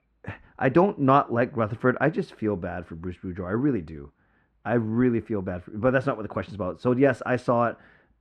i don't not like rutherford i just feel bad for bruce Brujo, i really do i really feel bad for but that's not what the question's about so yes i saw it